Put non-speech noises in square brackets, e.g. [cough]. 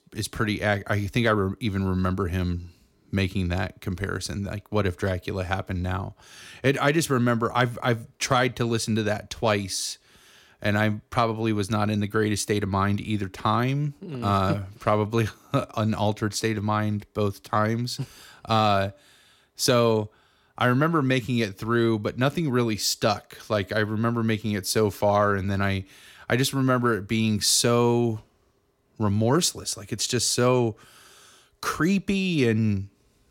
is pretty i think i re- even remember him making that comparison like what if dracula happened now it, i just remember i've i've tried to listen to that twice And I probably was not in the greatest state of mind either time, Mm. Uh, probably [laughs] an altered state of mind both times. Uh, So I remember making it through, but nothing really stuck. Like I remember making it so far, and then I, I just remember it being so remorseless. Like it's just so creepy, and